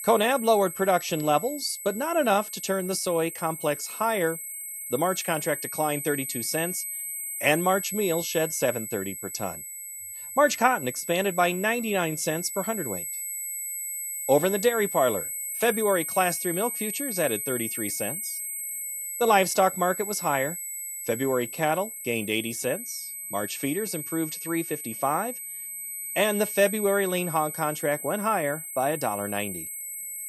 Conab lowered production levels, but not enough to turn the soy complex higher. The March contract declined 32 cents, and March meal shed 730 per ton. March cotton expanded by 99 cents per hundredweight. Over in the dairy parlor, February class 3 milk futures added 33 cents. The livestock market was higher. February cattle gained 80 cents, March feeders improved 3.55, and the February lean hog contract went higher by